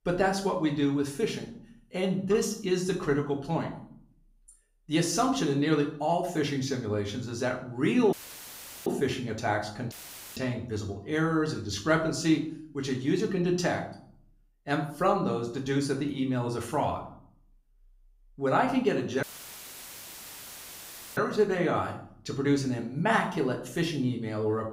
but that's what we do with phishing. And this is the critical point. The assumption in nearly all phishing simulations is that real phishing attacks contain visible errors and discrepancy, which a user can detect, and from those, deduce that the email is a fraud. When I can get a generative AI, to produce an immaculate phishing email or a